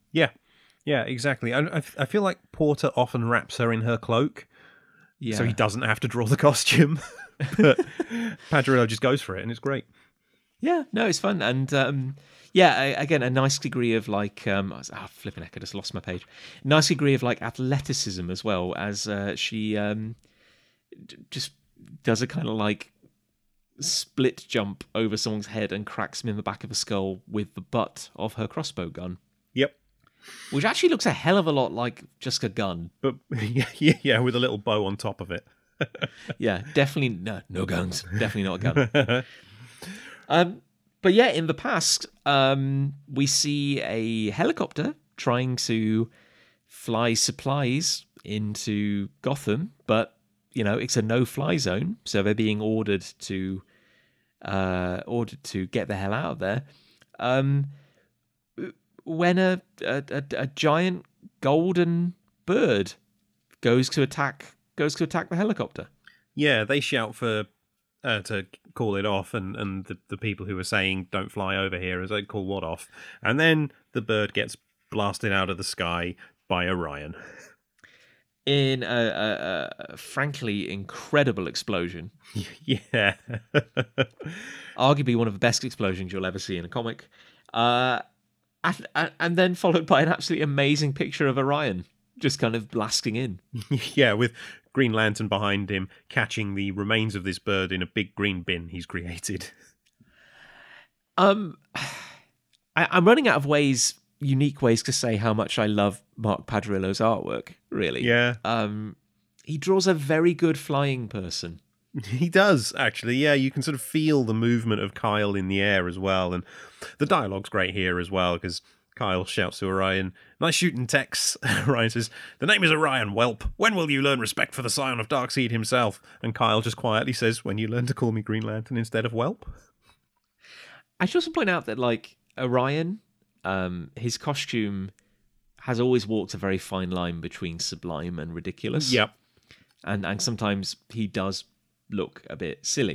Yeah, yeah, exactly. I I feel like Porter often wraps her in her cloak, yeah, so he doesn't have to draw the costume. but Padreiro just goes for it, and it's great. Yeah, no, it's fun, and um, yeah, I, again, a nice degree of like. um oh, flipping heck! I just lost my page. Nice degree of like athleticism as well, as uh, she um, d- just does a kind of like split jump over someone's head and cracks him in the back of the skull with the butt of her crossbow gun. Yep, which actually looks a hell of a lot like just a gun, but yeah, yeah, yeah with a little bow on top of it. Yeah, definitely no, no guns. definitely not a gun. Um, but yeah, in the past, um, we see a helicopter trying to fly supplies into Gotham, but you know it's a no-fly zone, so they're being ordered to uh, ordered to get the hell out of there. Um, when a a, a a giant golden bird goes to attack. Goes to attack the helicopter. Yeah, they shout for uh, to call it off, and, and the, the people who are saying don't fly over here as they like, call what off, and then the bird gets blasted out of the sky by Orion, in a, a, a, a frankly incredible explosion. yeah, arguably one of the best explosions you'll ever see in a comic, uh, and then followed by an absolutely amazing picture of Orion just kind of blasting in. yeah, with green lantern behind him catching the remains of this bird in a big green bin he's created um I, i'm running out of ways unique ways to say how much i love mark padrillo's artwork really yeah um he draws a very good flying person he does actually yeah you can sort of feel the movement of kyle in the air as well and the dialogue's great here as well because Kyle shouts to Orion, nice shooting Tex. Orion says, The name is Orion Welp. When will you learn respect for the Scion of Darkseed himself? And Kyle just quietly says, When you learn to call me Green Lantern instead of Welp. I should also point out that like Orion, um, his costume has always walked a very fine line between sublime and ridiculous. Yep. Yeah. And and sometimes he does look a bit